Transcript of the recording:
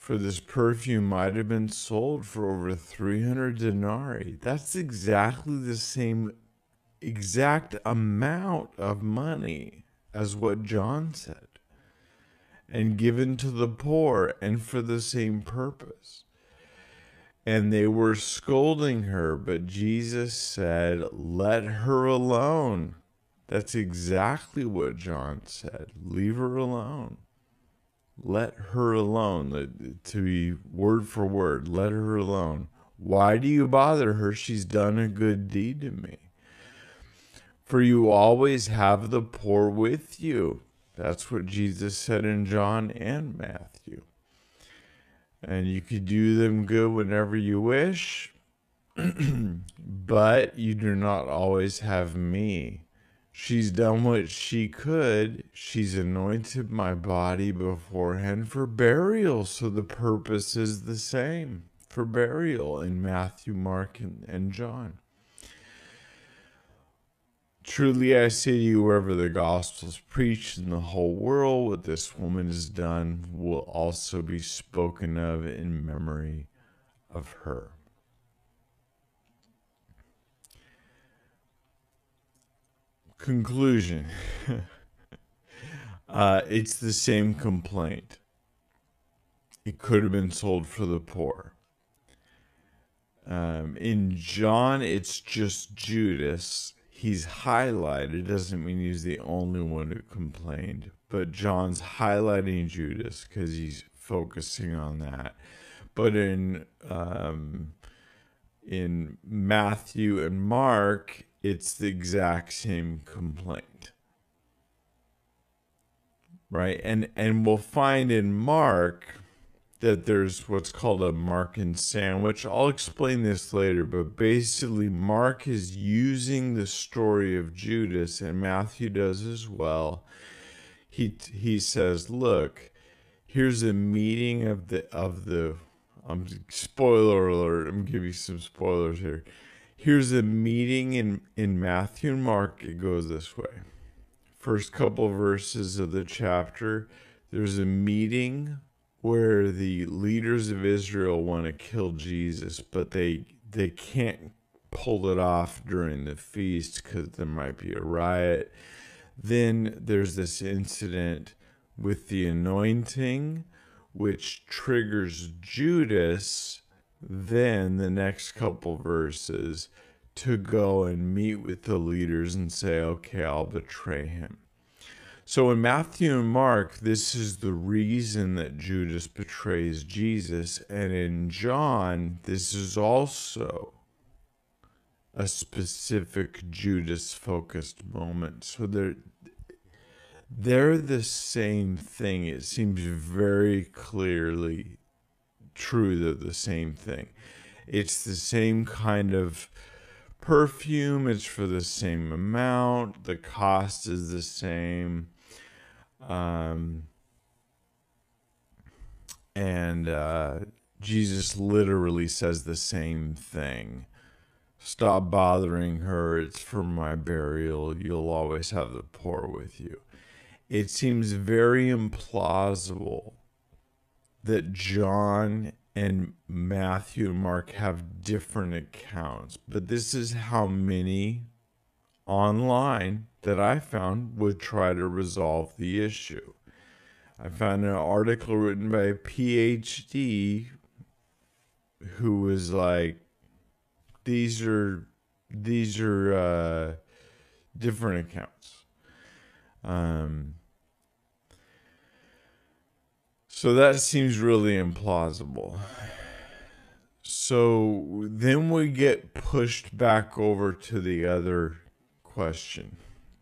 For this perfume might have been sold for over 300 denarii. That's exactly the same exact amount of money as what John said and given to the poor and for the same purpose." And they were scolding her, but Jesus said, "Let her alone." That's exactly what John said. Leave her alone. Let her alone, to be word for word, let her alone. Why do you bother her? She's done a good deed to me. For you always have the poor with you. That's what Jesus said in John and Matthew. And you could do them good whenever you wish, but you do not always have me. She's done what she could. She's anointed my body beforehand for burial. So the purpose is the same for burial in Matthew, Mark, and, and John. Truly I say to you, wherever the gospel is preached in the whole world, what this woman has done will also be spoken of in memory of her. Conclusion. Uh, it's the same complaint. It could have been sold for the poor. Um, in John, it's just Judas. He's highlighted. It doesn't mean he's the only one who complained. but John's highlighting Judas because he's focusing on that. But in um, in Matthew and Mark, it's the exact same complaint. right? and And we'll find in Mark that there's what's called a mark and sandwich. I'll explain this later, but basically Mark is using the story of Judas and Matthew does as well. He, he says, look, here's a meeting of the of the'm um, spoiler alert, I'm giving you some spoilers here. Here's a meeting in, in Matthew and Mark, it goes this way first couple of verses of the chapter there's a meeting where the leaders of Israel want to kill Jesus but they they can't pull it off during the feast because there might be a riot then there's this incident with the anointing which triggers Judas then the next couple verses to go and meet with the leaders and say okay I'll betray him so in Matthew and Mark this is the reason that Judas betrays Jesus and in John this is also a specific Judas focused moment so they they're the same thing it seems very clearly true they're the same thing it's the same kind of perfume it's for the same amount the cost is the same um, and uh, jesus literally says the same thing stop bothering her it's for my burial you'll always have the poor with you it seems very implausible that john and matthew and mark have different accounts but this is how many online that i found would try to resolve the issue i found an article written by a phd who was like these are these are uh, different accounts um, so that seems really implausible. So then we get pushed back over to the other question.